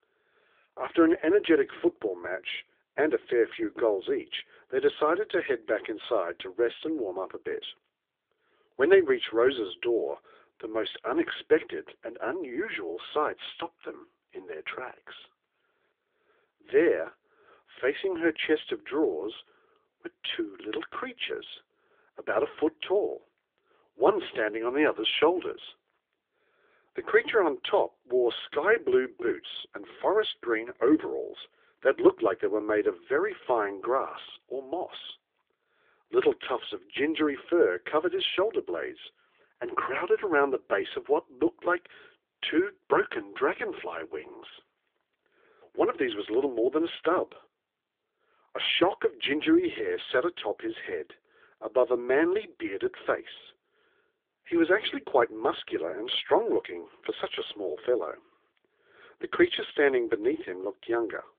After an energetic football match and a fair few goals each, they decided to head back inside to rest and warm up a bit. When they reached Rose's door, the most unexpected and unusual sight stopped them in their tracks. There, facing her chest of drawers, were two little creatures, about a foot tall, one standing on the other's shoulders. The creature on top wore sky blue boots and forest green overalls that looked like they were made of very fine grass or moss. Little tufts of gingery fur covered his shoulder blades. And crowded around the base of what looked like two broken dragonfly wings. One of these was little more than a stub. A shock of gingery hair sat atop his head, above a manly bearded face. He was actually quite muscular and strong looking for such a small fellow. The creature standing beneath him looked younger.